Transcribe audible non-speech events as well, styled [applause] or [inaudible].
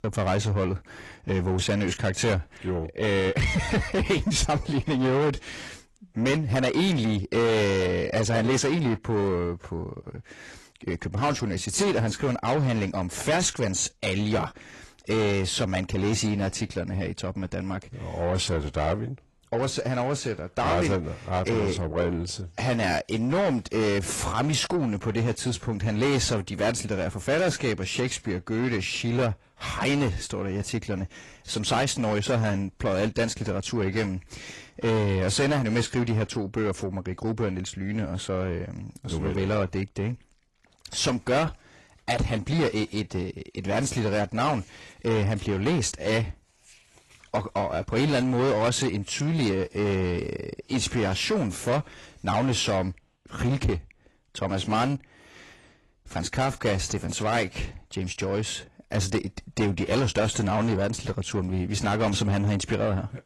fra rejseholdet, hvor øh, Sandøs karakter. Jo. Øh, [laughs] en sammenligning i øvrigt. Men han er egentlig, øh, altså han læser egentlig på, på, Københavns Universitet, og han skriver en afhandling om ferskvandsalger, øh, som man kan læse i en af artiklerne her i toppen af Danmark. Og også Darwin. Han oversætter Darwin. Arten Han er enormt øh, frem i skoene på det her tidspunkt. Han læser de verdenslitterære forfatterskaber. Shakespeare, Goethe, Schiller, Heine, står der i artiklerne. Som 16-årig, så har han pløjet alt dansk litteratur igennem. Øh, og så ender han jo med at skrive de her to bøger. for Marie gruppe Niels Lyne og så, øh, og så noveller og digte. Ikke? Som gør, at han bliver et, et, et verdenslitterært navn. Øh, han bliver læst af... Og er på en eller anden måde også en tydelig øh, inspiration for navne som Rilke, Thomas Mann, Franz Kafka, Stefan Zweig, James Joyce. Altså, det, det er jo de allerstørste navne i verdenslitteraturen, vi, vi snakker om, som han har inspireret her.